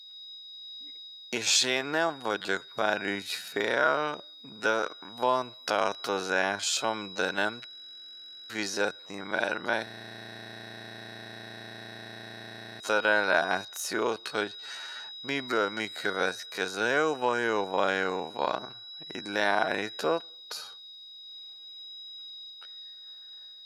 és én nem vagyok már ügyfél, de van tartozásom, de nem tudom, kifizetni mert meg. ezt a relációt, hogy miből mi következő. Jó van, jó van, jó van. Így leállított.